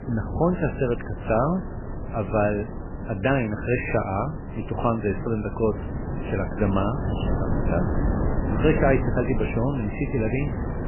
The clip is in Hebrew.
נכון שהסרט קצר, אבל עדיין אחרי שעה, מתוכם זה 20 דקות של הקדמה, כמו שאתה אמרת, אחרי שעה הסתכלתי בשעון וניסיתי להבין